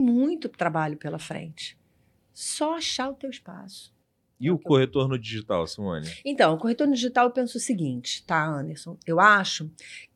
muito trabalho pela frente. Só achar o teu espaço. E é o corretor eu... no digital, Simone? Então, o corretor no digital, eu penso o seguinte, tá, Anderson? Eu acho